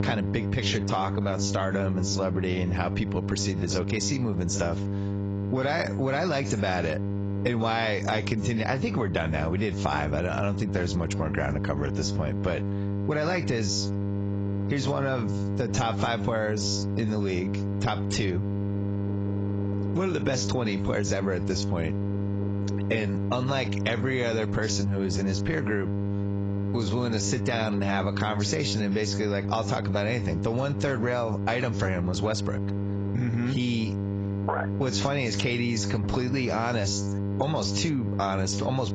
kind of big picture talk about stardom and celebrity and how people perceived his OKC move and stuff. What I what I liked about it. And why I continue? I think we're done now. We did five. I don't. I don't think there's much more ground to cover at this point. But what I liked is, here's one of the top five players in the league. Top two. One of the best twenty players ever at this point. And unlike every other person who is in his peer group, was willing to sit down and have a conversation and basically like, I'll talk about anything. The one third rail item for him was Westbrook. Mm-hmm. He, What's funny is Katie's completely honest. Almost too honest, almost